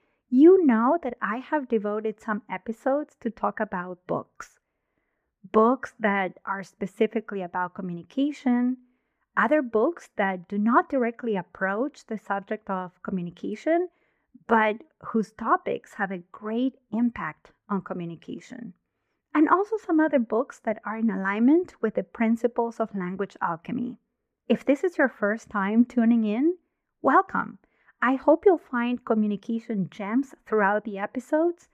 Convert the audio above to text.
you know that I have devoted some episodes to talk about books. Books that are specifically about communication, other books that do not directly approach the subject of communication, but whose topics have a great impact on communication and also some other books that are in alignment with the principles of language alchemy if this is your first time tuning in welcome i hope you'll find communication gems throughout the episodes